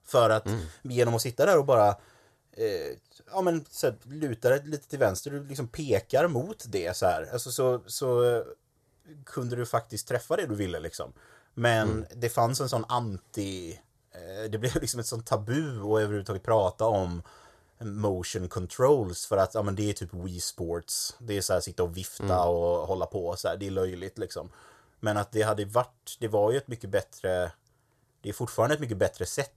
För att mm. genom att sitta där och bara eh, ja men, så här, luta dig lite till vänster, du liksom pekar mot det så här. Alltså, Så, så eh, kunde du faktiskt träffa det du ville. Liksom. Men mm. det fanns en sån anti... Eh, det blev liksom ett sånt tabu att överhuvudtaget prata om motion controls. För att ja men, det är typ Wii sports Det är så att sitta och vifta mm. och hålla på. Så här, det är löjligt liksom. Men att det hade varit, det var ju ett mycket bättre Det är fortfarande ett mycket bättre sätt